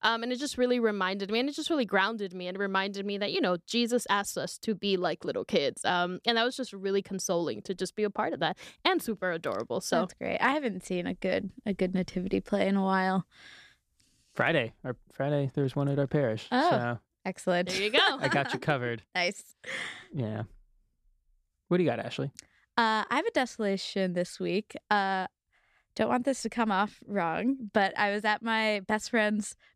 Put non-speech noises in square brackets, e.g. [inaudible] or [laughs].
um, and it just really reminded me and it just really grounded me and it reminded me that you know jesus asked us to be like little kids um, and that was just really consoling to just be a part of that and super adorable so that's great i haven't seen a good a good nativity play in a while friday or friday there's one at our parish oh. so Excellent. There you go. [laughs] I got you covered. Nice. Yeah. What do you got, Ashley? Uh, I have a desolation this week. Uh, don't want this to come off wrong, but I was at my best friend's